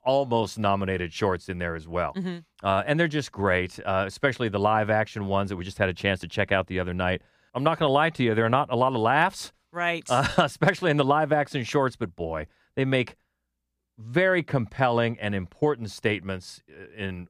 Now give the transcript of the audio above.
almost nominated shorts in there as well. Mm-hmm. Uh, and they're just great, uh, especially the live action ones that we just had a chance to check out the other night. I'm not going to lie to you, there are not a lot of laughs. Right. Uh, especially in the live action shorts, but boy, they make. Very compelling and important statements in